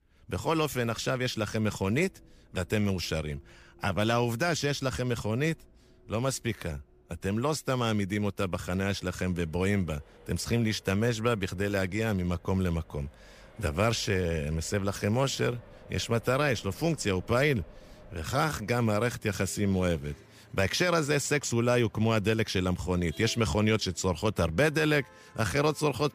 בכל אופן, עכשיו יש לכם מכונית, ואתם מאושרים. אבל העובדה שיש לכם מכונית... לא מספיקה. אתם לא סתם מעמידים אותה בחניה שלכם ובואים בה. אתם צריכים להשתמש בה בכדי להגיע ממקום למקום. דבר שמסב לכם אושר, יש מטרה, יש לו פונקציה, הוא פעיל, וכך גם מערכת יחסים אוהבת. בהקשר הזה, סקס אולי הוא כמו הדלק של המכונית. יש מכוניות שצורכות הרבה דלק, אחרות צורכות